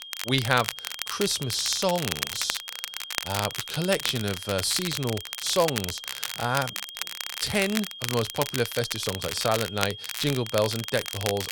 We have Christmas Songs, uh, a collection of uh, seasonal songs. Uh, 10 of the most popular festive songs like Silent Night, Jingle Bells, and Deck the Halls